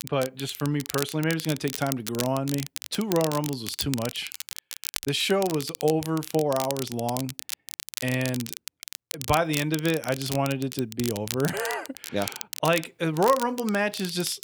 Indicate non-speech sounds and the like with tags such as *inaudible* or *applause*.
but just for me personally, maybe it's going to take time to grow on me. Two Royal Rumbles was too much. The show was over four hours long. And by the end of it, I just wanted it to be over. *laughs* yeah. Like, the Royal Rumble match is just,